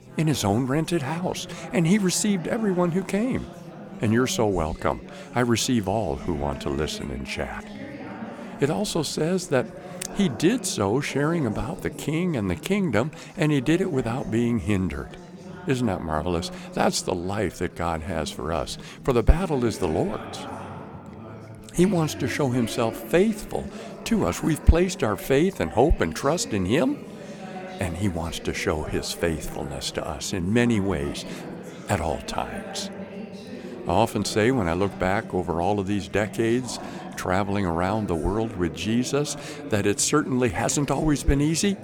in his own rented house, and he received everyone who came. And you're so welcome. I receive all who want to listen and chat. It also says that he did so sharing about the king and the kingdom, and he did it without being hindered. Isn't that marvelous? That's the life that God has for us, for the battle is the Lord's. He wants to show Himself faithful to us. We've placed our faith and hope and trust in Him, and He wants to show His faithfulness to us in many ways at all times. I often say when I look back over all of these decades traveling around the world with Jesus that it certainly hasn't always been easy.